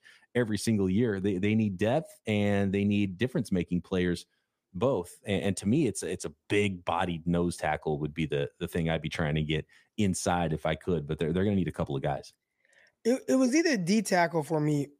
every single year. They, they need depth and they need difference making players both and, and to me it's a, it's a big bodied nose tackle would be the, the thing I'd be trying to get inside if I could but they are going to need a couple of guys it, it was either D tackle for me